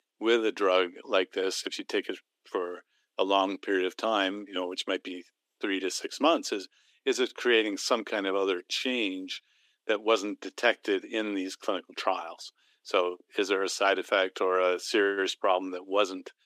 with a drug like this if you take it for a long period of time you know which might be three to six months is is it creating some kind of other change that wasn't detected in these clinical trials so is there a side effect or a serious problem that wasn't